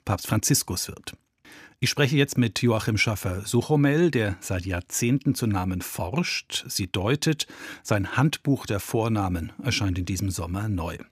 Papst Franziskus wird. Ich spreche jetzt mit Joachim Schaffer-Suchomel, der seit Jahrzehnten zu Namen forscht. Sie deutet, sein Handbuch der Vornamen erscheint in diesem Sommer neu.